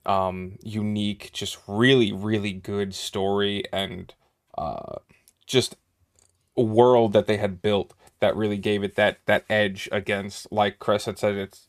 um, unique, just really, really good story, and, uh, just a world that they had built that really gave it that, that edge against, like Cress had said, it's,